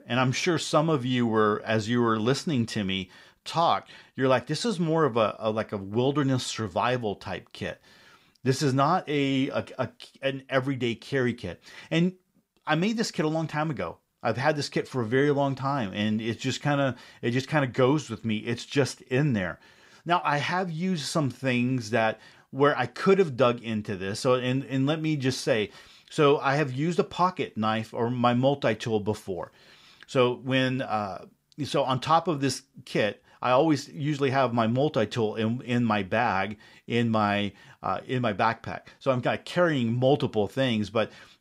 and i'm sure some of you were as you were listening to me talk you're like this is more of a, a like a wilderness survival type kit this is not a, a, a an everyday carry kit and i made this kit a long time ago I've had this kit for a very long time, and it's just kind of it just kind of goes with me. It's just in there. Now, I have used some things that where I could have dug into this. so and and let me just say, so I have used a pocket knife or my multi-tool before. So when uh, so on top of this kit, I always usually have my multi tool in, in my bag in my uh, in my backpack, so I'm kind of carrying multiple things. But